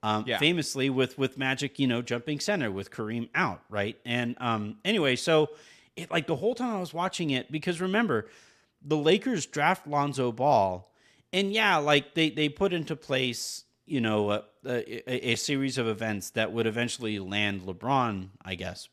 um yeah. famously with with magic you know jumping center with kareem out right and um anyway so it like the whole time i was watching it because remember the lakers draft lonzo ball and yeah like they they put into place you know a, a, a series of events that would eventually land lebron i guess